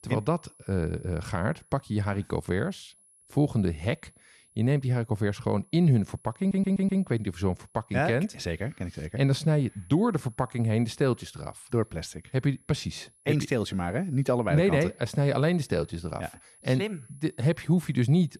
Terwijl en... dat uh, uh, gaat, pak je je haricots verts, volgende hek... Je neemt die haricovers gewoon in hun verpakking. Ik weet niet of je zo'n verpakking ja, kent. Ken ik, zeker, ken ik zeker. En dan snij je door de verpakking heen de steeltjes eraf. Door plastic. Heb je precies Eén steeltje maar, hè? Niet allebei. Nee, de kanten. nee, dan snij je alleen de steeltjes eraf. Ja. Slim. En de heb je, heb je, hoef je dus niet